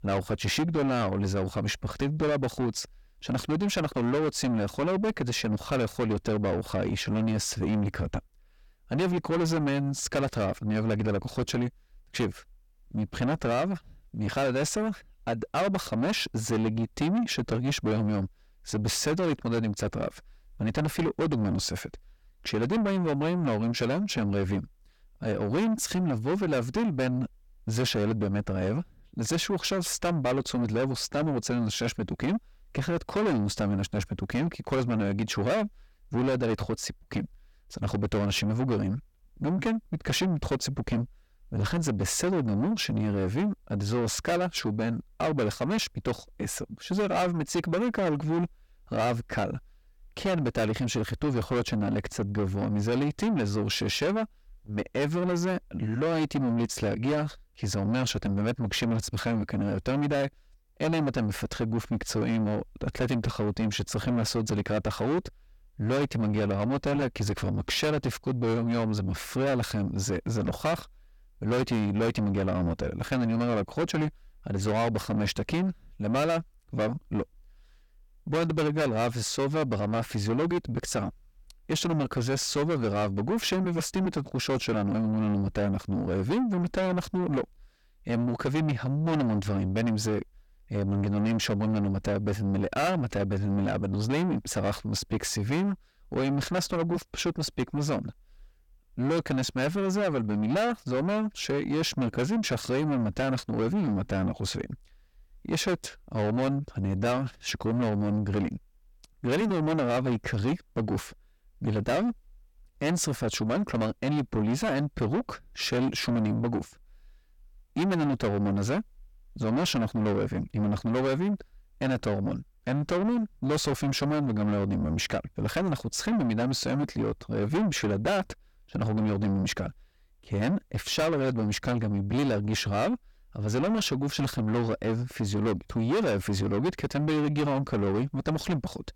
לארוחת שישי גדולה, או לאיזו ארוחה משפחתית גדולה בחוץ, שאנחנו יודעים שאנחנו לא רוצים לאכול הרבה כדי שנוכל לאכול יותר בארוחה ההיא, שלא נהיה שבעים לקראתה. אני אוהב לקרוא לזה מעין סקלת רעב, אני אוהב להגיד על הכוחות שלי, עד 4-5 זה לגיטימי שתרגיש ביום יום. זה בסדר להתמודד עם קצת רעב. ואני אתן אפילו עוד דוגמה נוספת. כשילדים באים ואומרים להורים שלהם שהם רעבים, ההורים צריכים לבוא ולהבדיל בין זה שהילד באמת רעב, לזה שהוא עכשיו סתם בא לו תשומת לב, או סתם הוא רוצה לנשש מתוקים, כי אחרת כל היום הוא סתם ינשנש מתוקים, כי כל הזמן הוא יגיד שהוא רעב, והוא לא ידע לדחות סיפוקים. אז אנחנו בתור אנשים מבוגרים, גם כן, מתקשים לדחות סיפוקים. ולכן זה בסדר גמור שנהיה רעבים עד אזור הסקאלה שהוא בין 4 ל-5 מתוך 10, שזה רעב מציק ברקע על גבול רעב קל. כן, בתהליכים של חיטוב יכול להיות שנעלה קצת גבוה מזה, לעתים לאזור 6-7. מעבר לזה, לא הייתי ממליץ להגיע, כי זה אומר שאתם באמת מגשים על עצמכם וכנראה יותר מדי, אלא אם אתם מפתחי גוף מקצועיים או אתלטים תחרותיים שצריכים לעשות זה לקראת תחרות, לא הייתי מגיע לרמות האלה, כי זה כבר מקשה על ביום-יום, זה מפריע לכם, זה, זה נוכח. לא הייתי, לא הייתי מגיע לרמות האלה. לכן אני אומר ללקוחות שלי, על אזור 4-5 תקין, למעלה, כבר לא. בואו נדבר רגע על רעב ושובע ברמה הפיזיולוגית בקצרה. יש לנו מרכזי שובע ורעב בגוף שהם מווסתים את התחושות שלנו, הם אמרו לנו מתי אנחנו רעבים ומתי אנחנו לא. הם מורכבים מהמון המון דברים, בין אם זה מנגנונים שאומרים לנו מתי הבטן מלאה, מתי הבטן מלאה בנוזלים, אם צרכנו מספיק סיבים, או אם הכנסנו לגוף פשוט מספיק מזון. לא אכנס מעבר לזה, אבל במילה זה אומר שיש מרכזים שאחראים על מתי אנחנו רעבים ומתי אנחנו שווים. יש את ההורמון הנהדר שקוראים לו הורמון גרלין. גרלין הוא הורמון הרעב העיקרי בגוף. בלעדיו אין שריפת שומן, כלומר אין ליפוליזה, אין פירוק של שומנים בגוף. אם אין לנו את ההורמון הזה, זה אומר שאנחנו לא רעבים. אם אנחנו לא רעבים, אין את ההורמון. אין את ההורמון, לא שורפים שומן וגם לא יורדים במשקל. ולכן אנחנו צריכים במידה מסוימת להיות רעבים בשביל הדעת. שאנחנו גם יורדים במשקל. כן, אפשר לרדת במשקל גם מבלי להרגיש רעב, אבל זה לא אומר שהגוף שלכם לא רעב פיזיולוגית. הוא יהיה רעב פיזיולוגית, כי אתם בגירעון קלורי ואתם אוכלים פחות.